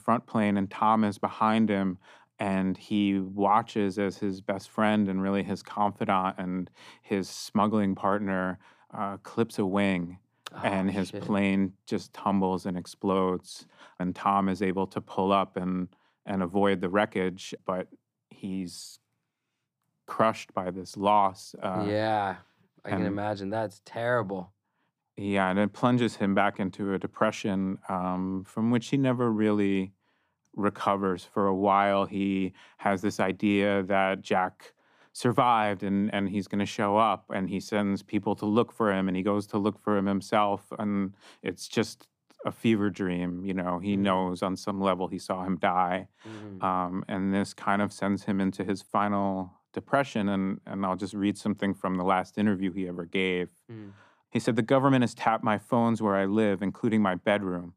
front plane and Tom is behind him. And he watches as his best friend and really his confidant and his smuggling partner uh, clips a wing oh, and his shit. plane just tumbles and explodes and Tom is able to pull up and and avoid the wreckage, but he's crushed by this loss. Uh, yeah I and, can imagine that's terrible. yeah, and it plunges him back into a depression um, from which he never really. Recovers for a while. He has this idea that Jack survived and, and he's going to show up. And he sends people to look for him and he goes to look for him himself. And it's just a fever dream. You know, he mm-hmm. knows on some level he saw him die. Mm-hmm. Um, and this kind of sends him into his final depression. And, and I'll just read something from the last interview he ever gave. Mm. He said, The government has tapped my phones where I live, including my bedroom.